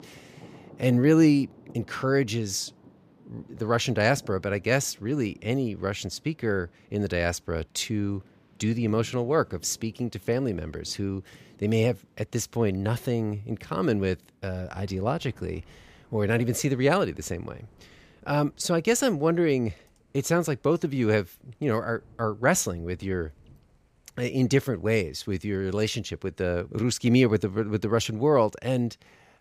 and really encourages. The Russian diaspora, but I guess really any Russian speaker in the diaspora to do the emotional work of speaking to family members who they may have at this point nothing in common with uh, ideologically, or not even see the reality the same way. Um, so I guess I'm wondering. It sounds like both of you have you know are are wrestling with your in different ways with your relationship with the Ruski Mir with the with the Russian world, and